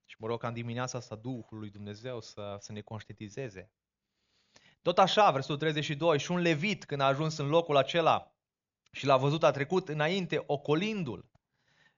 Și mă rog, ca în dimineața asta Duhul lui Dumnezeu să, să ne conștientizeze. Tot așa, versul 32, și un Levit, când a ajuns în locul acela și l-a văzut, a trecut înainte, o l